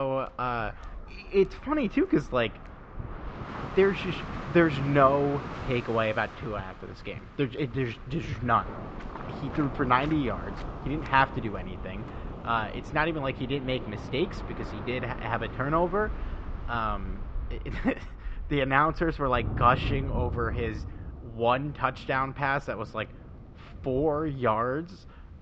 uh, it's funny too, because like there's just there's no takeaway about Tua after this game. There's, there's there's none. He threw for ninety yards. He didn't have to do anything. Uh, it's not even like he didn't make mistakes because he did ha- have a turnover. Um, it, it, the announcers were like gushing over his one touchdown pass that was like four yards.